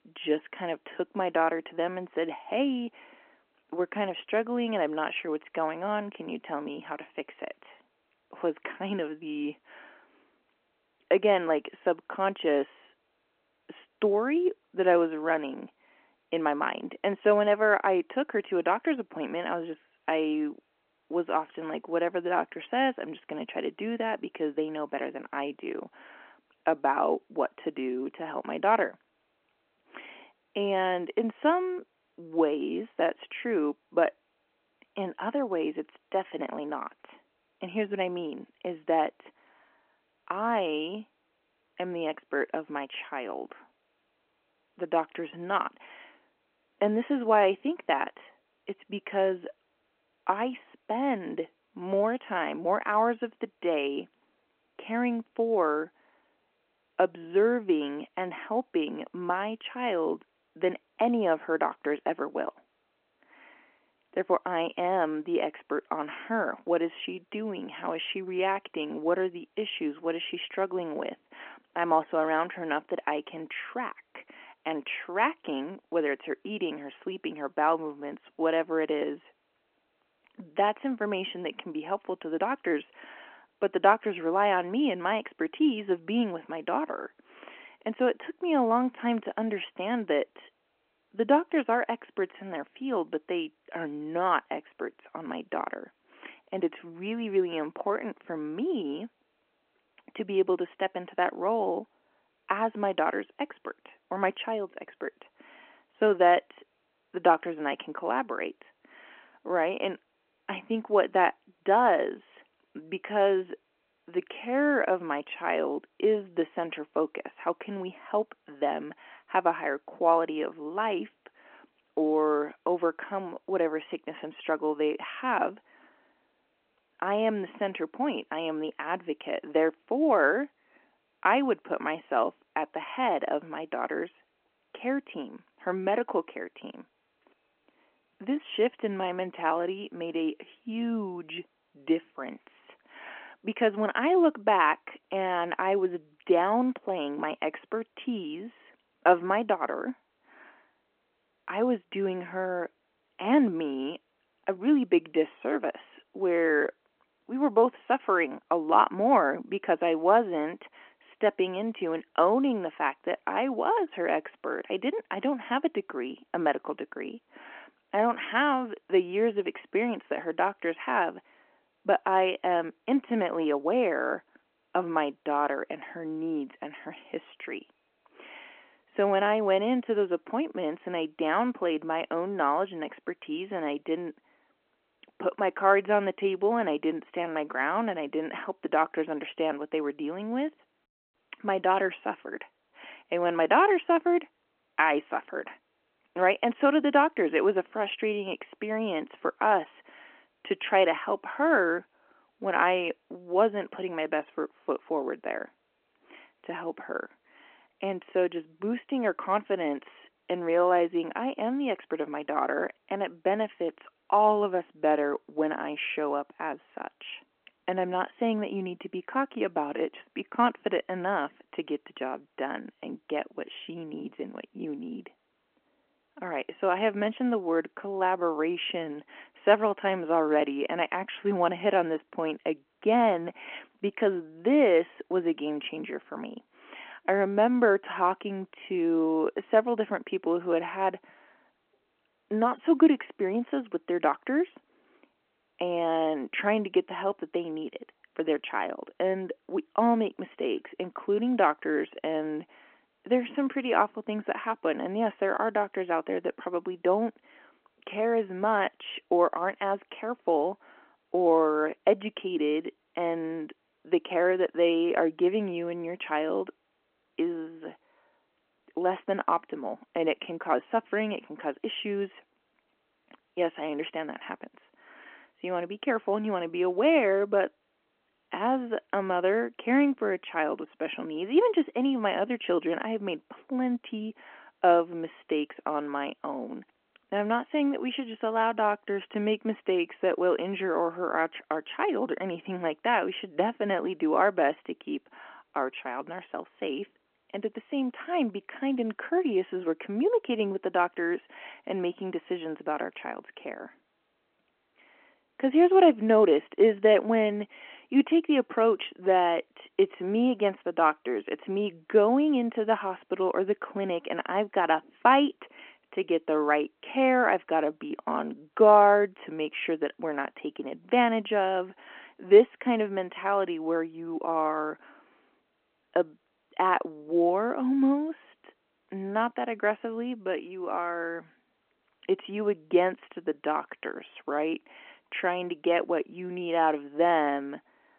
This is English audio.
just kind of took my daughter to them and said, "Hey, we're kind of struggling and I'm not sure what's going on. Can you tell me how to fix it?" was kind of the again like subconscious story that I was running in my mind and so whenever I took her to a doctor's appointment I was just I was often like whatever the doctor says I'm just going to try to do that because they know better than I do about what to do to help my daughter and in some ways that's true but in other ways it's definitely not and here's what I mean is that I am the expert of my child. The doctor's not. And this is why I think that it's because I spend more time, more hours of the day caring for, observing, and helping my child than any of her doctors ever will. Therefore, I am the expert on her. What is she doing? How is she reacting? What are the issues? What is she struggling with? I'm also around her enough that I can track. And tracking, whether it's her eating, her sleeping, her bowel movements, whatever it is, that's information that can be helpful to the doctors. But the doctors rely on me and my expertise of being with my daughter. And so it took me a long time to understand that. The doctors are experts in their field, but they are not experts on my daughter. And it's really, really important for me to be able to step into that role as my daughter's expert or my child's expert so that the doctors and I can collaborate, right? And I think what that does, because the care of my child is the center focus. How can we help them have a higher quality of life or overcome whatever sickness and struggle they have? I am the center point. I am the advocate. Therefore, I would put myself at the head of my daughter's care team, her medical care team. This shift in my mentality made a huge difference because when i look back and i was downplaying my expertise of my daughter i was doing her and me a really big disservice where we were both suffering a lot more because i wasn't stepping into and owning the fact that i was her expert i didn't i don't have a degree a medical degree i don't have the years of experience that her doctors have but I am intimately aware of my daughter and her needs and her history. So, when I went into those appointments and I downplayed my own knowledge and expertise, and I didn't put my cards on the table and I didn't stand my ground and I didn't help the doctors understand what they were dealing with, my daughter suffered. And when my daughter suffered, I suffered, right? And so did the doctors. It was a frustrating experience for us. To try to help her when I wasn't putting my best foot forward there to help her. And so, just boosting your confidence and realizing I am the expert of my daughter, and it benefits all of us better when I show up as such. And I'm not saying that you need to be cocky about it, just be confident enough to get the job done and get what she needs and what you need. All right, so I have mentioned the word collaboration several times already and I actually want to hit on this point again because this was a game changer for me. I remember talking to several different people who had had not so good experiences with their doctors and trying to get the help that they needed for their child. And we all make mistakes, including doctors and there's some pretty awful things that happen. And yes, there are doctors out there that probably don't care as much or aren't as careful or educated. And the care that they are giving you and your child is less than optimal. And it can cause suffering, it can cause issues. Yes, I understand that happens. So you want to be careful and you want to be aware, but. As a mother caring for a child with special needs, even just any of my other children, I have made plenty of mistakes on my own. Now, I'm not saying that we should just allow doctors to make mistakes that will injure or hurt our child or anything like that. We should definitely do our best to keep our child and ourselves safe. And at the same time, be kind and courteous as we're communicating with the doctors and making decisions about our child's care because here's what i've noticed is that when you take the approach that it's me against the doctors, it's me going into the hospital or the clinic and i've got to fight to get the right care, i've got to be on guard to make sure that we're not taking advantage of this kind of mentality where you are a, at war almost, not that aggressively, but you are. it's you against the doctors, right? Trying to get what you need out of them